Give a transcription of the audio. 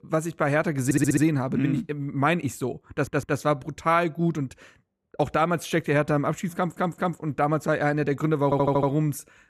was ich bei Hertha gesehen habe. Hm. Bin ich, mein ich so, das war brutal gut und auch damals steckte Hertha im Abschiedskampf und damals war er einer der Gründe, warum es